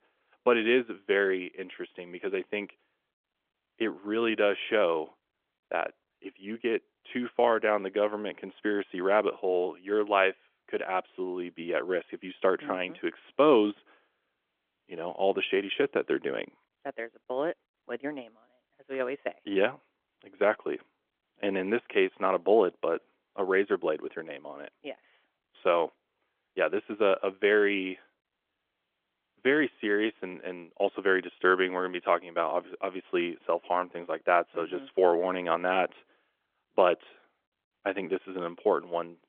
But it is very interesting because I think it really does show that. If you get too far down the government conspiracy rabbit hole, your life could absolutely be at risk if you start trying mm-hmm. to expose, you know, all the shady shit that they're doing. That there's a bullet with your name on it, as we always say. Yeah, exactly. And in this case, not a bullet, but a razor blade with your name on it. Yes. So, yes. yeah, this is a, a very. Very serious and, and also very disturbing. We're going to be talking about ob- obviously self harm, things like that. So, mm-hmm. just forewarning on that. Mm-hmm. But I think this is an important one